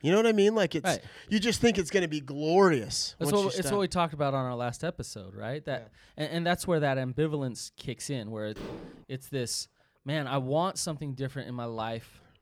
you know what i mean like it's right. you just think it's gonna be glorious it's, once what, you start. it's what we talked about on our last episode right that, yeah. and, and that's where that ambivalence kicks in where it, it's this man i want something different in my life